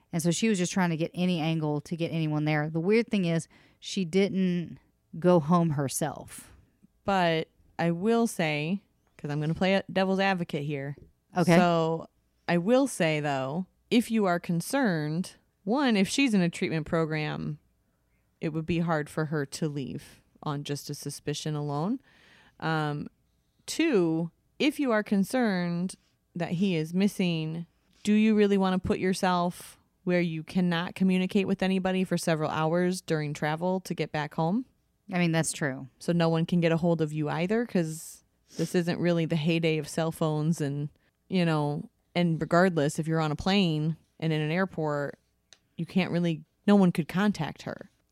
And so she was just trying to get any angle to get anyone there. The weird thing is, she didn't go home herself. But I will say. Because I'm going to play a devil's advocate here. Okay. So I will say, though, if you are concerned, one, if she's in a treatment program, it would be hard for her to leave on just a suspicion alone. Um, two, if you are concerned that he is missing, do you really want to put yourself where you cannot communicate with anybody for several hours during travel to get back home? I mean, that's true. So no one can get a hold of you either? Because. This isn't really the heyday of cell phones and, you know, and regardless if you're on a plane and in an airport, you can't really no one could contact her.